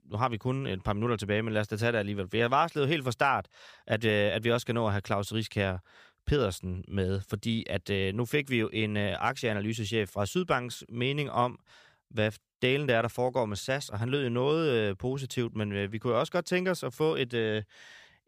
Nu har vi kun et par minutter tilbage, men lad os da tage det alligevel. Jeg varslede jo helt fra start, at, øh, at vi også skal nå at have Claus Risk her, Pedersen med. Fordi at øh, nu fik vi jo en øh, aktieanalyseschef fra Sydbanks mening om, hvad delen der er, der foregår med SAS, og han lød jo noget øh, positivt, men øh, vi kunne jo også godt tænke os at få et. Øh,